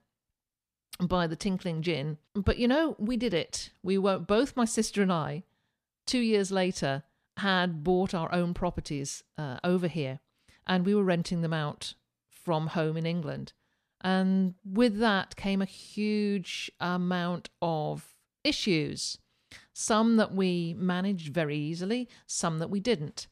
by the tinkling gin but you know we did it we were both my sister and i two years later had bought our own properties uh, over here and we were renting them out from home in england and with that came a huge amount of issues some that we managed very easily some that we didn't